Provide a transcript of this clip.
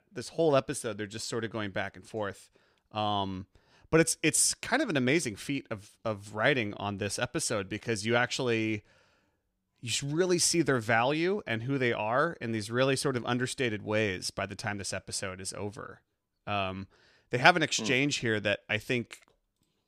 this whole episode, they're just sort of going back and forth. Um, but it's it's kind of an amazing feat of, of writing on this episode because you actually you really see their value and who they are in these really sort of understated ways by the time this episode is over. Um, they have an exchange hmm. here that i think